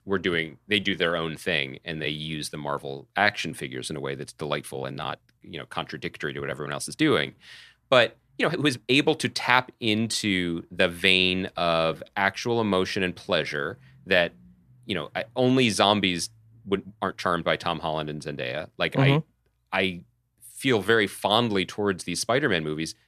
we're doing, they do their own thing and they use the Marvel action figures in a way that's delightful and not, you know, contradictory to what everyone else is doing. But, you know, who is able to tap into the vein of actual emotion and pleasure that, you know, only zombies would, aren't charmed by Tom Holland and Zendaya. Like mm-hmm. I, I, Feel very fondly towards these Spider-Man movies,